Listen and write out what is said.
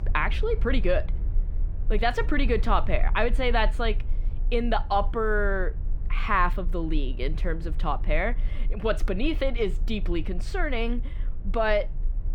actually pretty good. Like that's a pretty good top pair. I would say that's like in the upper half of the league in terms of top pair. What's beneath it is deeply concerning. But